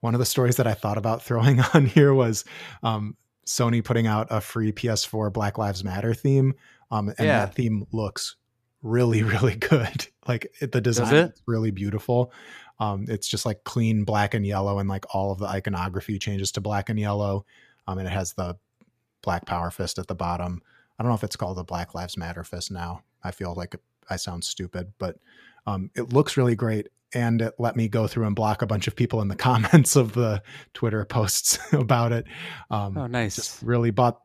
one of the stories that I thought about throwing on here was um, Sony putting out a free PS4 Black Lives Matter theme. Um, and yeah. that theme looks really, really good. Like it, the design is, is really beautiful. Um, it's just like clean black and yellow, and like all of the iconography changes to black and yellow. Um, and it has the Black Power Fist at the bottom. I don't know if it's called the Black Lives Matter fist now. I feel like it, I sound stupid, but um, it looks really great. And it let me go through and block a bunch of people in the comments of the Twitter posts about it. Um, oh, nice. Really bought,